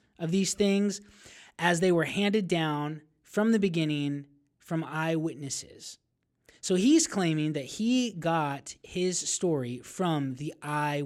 of these things as they were handed down from the beginning. From eyewitnesses. So he's claiming that he got his story from the